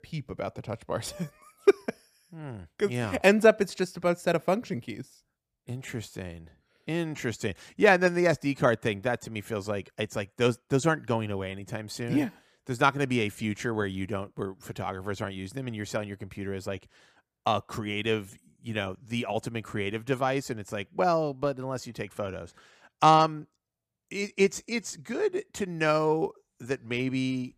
peep about the touch bar since. mm. Yeah. Ends up it's just about a set of function keys. Interesting, interesting. Yeah, and then the SD card thing—that to me feels like it's like those those aren't going away anytime soon. Yeah, there's not going to be a future where you don't where photographers aren't using them, and you're selling your computer as like a creative, you know, the ultimate creative device. And it's like, well, but unless you take photos, Um, it's it's good to know that maybe